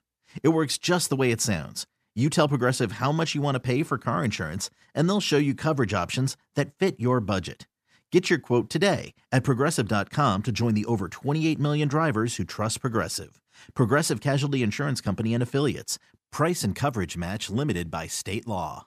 It works just the way it sounds. You tell Progressive how much you want to pay for car insurance and they'll show you coverage options that fit your budget. Get your quote today at progressive.com to join the over 28 million drivers who trust Progressive. Progressive Casualty Insurance Company and Affiliates. Price and coverage match limited by state law.